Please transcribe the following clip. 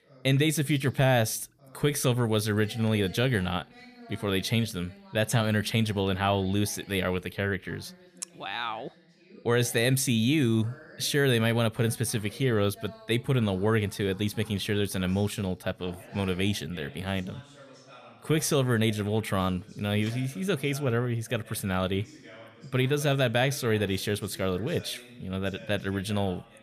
In Days of Future Past, Quicksilver was originally a juggernaut before they changed them. That's how interchangeable and how loose they are with the characters. Wow. Whereas the MCU, sure, they might want to put in specific heroes, but they put in the work into it, at least making sure there's an emotional type of motivation there behind them. Quicksilver in Age of Ultron, you know, he, he's okay, he's whatever, he's got a personality, but he does have that backstory that he shares with Scarlet Witch, you know, that that original